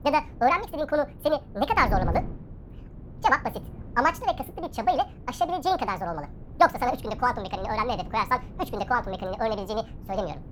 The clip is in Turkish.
Ya da öğrenmek istediğin konu seni ne kadar zorlamalı? Cevap basit. Amaçlı ve kasıtlı bir çaba ile aşabileceğin kadar zor olmalı. Yoksa sana 3 günde kuantum mekaniğini öğrenme hedefi koyarsan 3 günde kuantum mekaniğini öğrenebileceğini söylemiyorum.